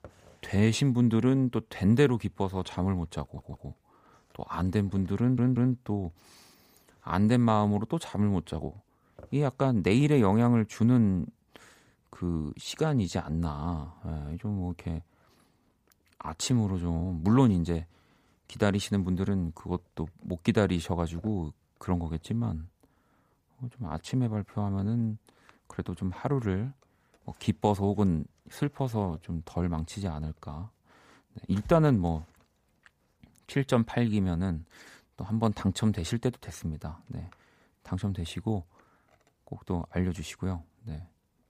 되신 분들은 또된대로 기뻐서 잠을 못 자고 또안된 분들은 또안된 마음으로 또 잠을 못 자고. 이게 약간 내일의 영향을 주는 그 시간이지 않나. 좀 이렇게 아침으로 좀, 물론 이제 기다리시는 분들은 그것도 못 기다리셔가지고 그런 거겠지만, 좀 아침에 발표하면은 그래도 좀 하루를 뭐 기뻐서 혹은 슬퍼서 좀덜 망치지 않을까. 네, 일단은 뭐 7.8기면은 또한번 당첨되실 때도 됐습니다. 네, 당첨되시고 꼭또 알려주시고요. 네.